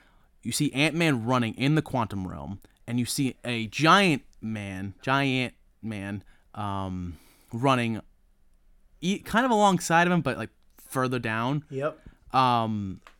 you see Ant-Man running in the quantum realm, and you see a giant man, giant man, um, running, kind of alongside of him, but like further down. Yep. Um,